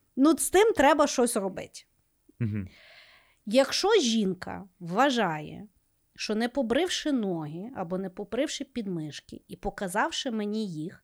ну, з тим треба щось робити. Угу. Якщо жінка вважає, що не побривши ноги або не попривши підмишки і показавши мені їх,